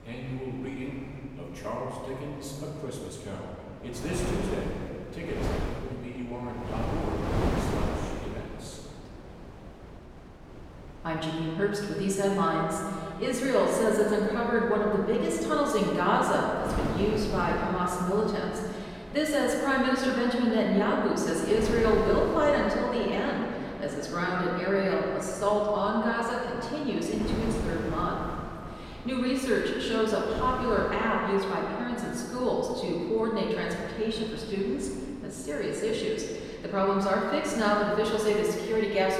annual reading of Charles Dickens' A Christmas Carol. It's this Tuesday. Tickets at wbur.org/events i'm janine herbst with these headlines israel says it's uncovered one of the biggest tunnels in gaza that's been used by hamas militants this as prime minister benjamin netanyahu says israel will fight until the end as its ground and aerial assault on gaza continues into its third month New research shows a popular app used by parents and schools to coordinate transportation for students has serious issues. The problems are fixed now, but officials say the security gaps